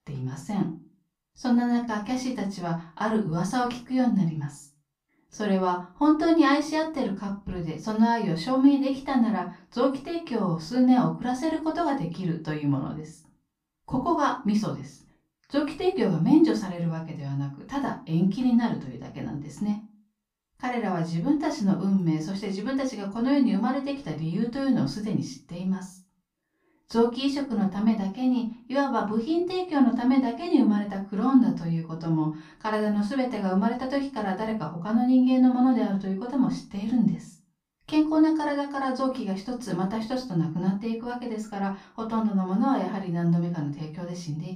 ていません。そんな中、キャシーたちはある噂を聞くようになります。それは、本当に愛し合っているカップルでその愛を証明できたなら、臓器提供を数年遅らせることができるというものです。ここがミソです。臓器提供が免除されるわけではなく、ただ延期になるというだけなんですね。彼らは自分たちの運命、そして自分たちがこの世に生まれてきた理由というのをすでに知っています。臓器移植のためだけに、いわば部品提供のためだけに生まれたクローンだということも、体の全てが生まれた時から誰か他の人間のものであるということも知っているんです。健康な体から臓器が一つ、また一つとなくなっていくわけですから、ほとんどのものはやはり何度目かの提供で死んでい